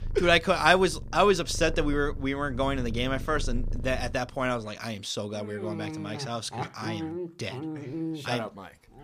dude! I, could, I was I was upset that we were we weren't going to the game at first, and that at that point I was like, I am so glad we were going back to Mike's house because I am dead. Shout I, out, Mike.